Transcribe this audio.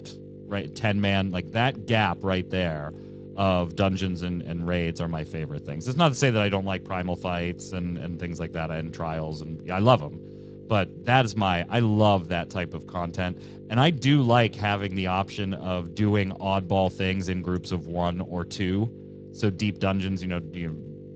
right ten man like that gap right there of dungeons and, and raids are my favorite things it's not to say that i don't like primal fights and, and things like that and trials and yeah, i love them but that is my i love that type of content and i do like having the option of doing oddball things in groups of one or two so deep dungeons you know, you know